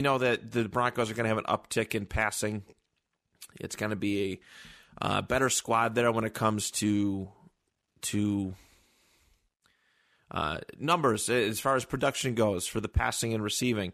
know that the Broncos are going to have an uptick in passing. It's going to be a uh, better squad there when it comes to to uh, numbers as far as production goes for the passing and receiving.